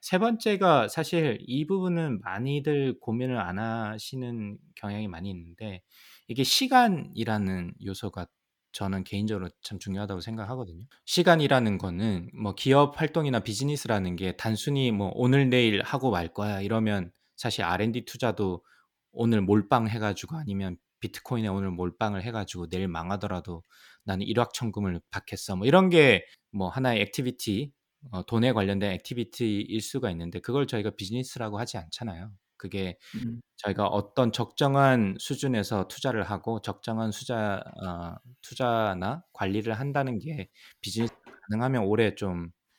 세 번째가 사실 이 부분은 많이들 고민을 안 하시는 경향이 많이 있는데 이게 시간이라는 요소가 저는 개인적으로 참 중요하다고 생각하거든요. 시간이라는 거는 뭐 기업 활동이나 비즈니스라는 게 단순히 뭐 오늘 내일 하고 말 거야 이러면 사실 R&D 투자도 오늘 몰빵 해가지고, 아니면 비트코인에 오늘 몰빵을 해가지고, 내일 망하더라도 나는 일확천금을 받겠어. 뭐 이런 게뭐 하나의 액티비티, 어, 돈에 관련된 액티비티일 수가 있는데, 그걸 저희가 비즈니스라고 하지 않잖아요. 그게 음. 저희가 어떤 적정한 수준에서 투자를 하고, 적정한 수자, 어, 투자나 관리를 한다는 게 비즈니스 가능하면 오래 좀